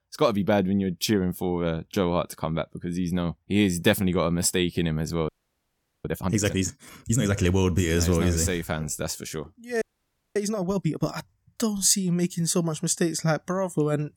got to be bad when you're cheering for uh, Joe Hart to come back because he's no, he has definitely got a mistake in him as well. Def- exactly, he's, he's not exactly a world beater yeah, as he's well. Not is he fans? That's for sure. Yeah, he's not a world beater, but I don't see him making so much mistakes like Bravo and